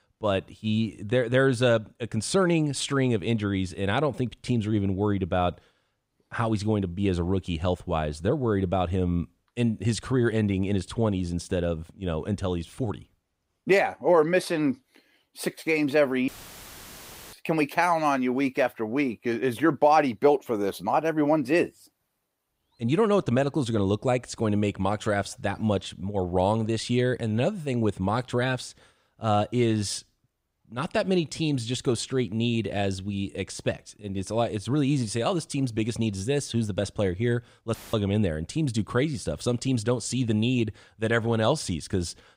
But he there there's a, a concerning string of injuries, and I don't think teams are even worried about how he's going to be as a rookie health wise. They're worried about him and his career ending in his twenties instead of, you know, until he's forty. Yeah, or missing six games every year. can we count on you week after week? Is, is your body built for this? Not everyone's is. And you don't know what the medicals are gonna look like. It's going to make mock drafts that much more wrong this year. And another thing with mock drafts uh, is not that many teams just go straight need as we expect. And it's a lot, it's really easy to say, "Oh, this team's biggest need is this, who's the best player here? Let's plug them in there." And teams do crazy stuff. Some teams don't see the need that everyone else sees because